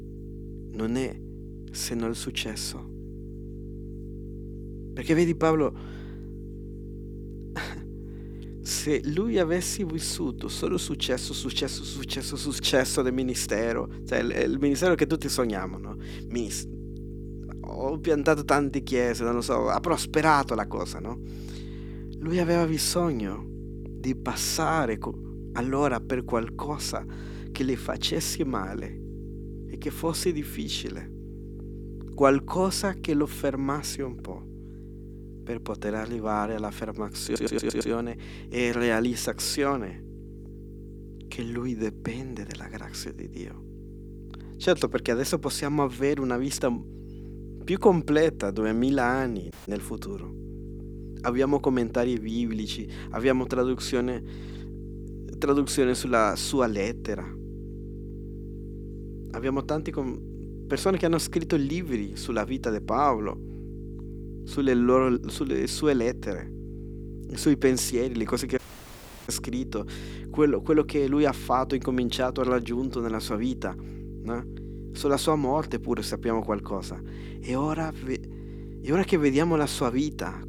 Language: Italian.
non è se non il successo? Perché vedi, Paolo... Se lui avesse vissuto solo successo, successo, successo, successo del ministero, cioè il ministero che tutti sogniamo, no? Ho piantato tante chiese, non lo so, ha prosperato la cosa, no? Lui aveva bisogno di passare allora per qualcosa che le facesse male e che fosse difficile, qualcosa che lo fermasse un po' per poter arrivare all'affermazione e realizzazione che lui dipende dalla grazia di Dio. Certo, perché adesso possiamo avere una vista più completa, 2000 anni nel futuro. Abbiamo commentari biblici, abbiamo traduzioni sulla sua lettera, abbiamo tante com- persone che hanno scritto libri sulla vita di Paolo. Sulle, loro, sulle sue lettere sui pensieri le cose che ha scritto quello, quello che lui ha fatto incominciato ha raggiunto nella sua vita no? sulla sua morte pure sappiamo qualcosa e ora, ve, e ora che vediamo la sua vita